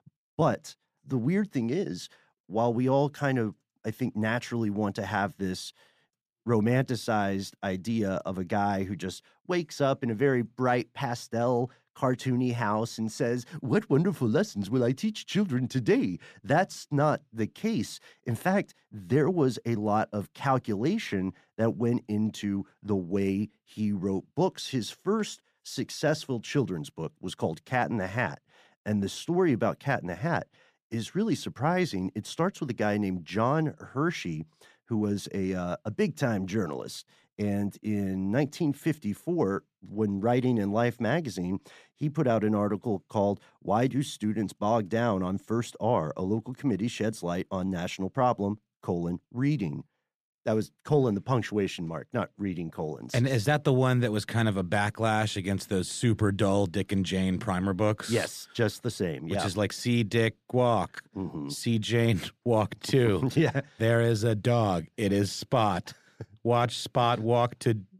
But the weird thing is, while we all kind of, I think, naturally want to have this, Romanticized idea of a guy who just wakes up in a very bright pastel cartoony house and says, What wonderful lessons will I teach children today? That's not the case. In fact, there was a lot of calculation that went into the way he wrote books. His first successful children's book was called Cat in the Hat. And the story about Cat in the Hat is really surprising. It starts with a guy named John Hershey. Who was a, uh, a big time journalist. And in 1954, when writing in Life magazine, he put out an article called Why Do Students Bog Down on First R? A Local Committee Sheds Light on National Problem, Colon Reading. That was colon, the punctuation mark, not reading colons. And is that the one that was kind of a backlash against those super dull Dick and Jane primer books? Yes, just the same. Which yeah. is like, see Dick walk, mm-hmm. see Jane walk too. yeah, there is a dog. It is Spot. Watch Spot walk to